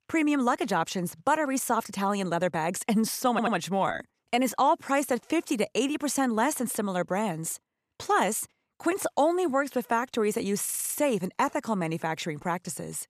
premium luggage options buttery soft italian leather bags and so much more and it's all priced at 50 to 80 percent less than similar brands plus quince only works with factories that use safe and ethical manufacturing practices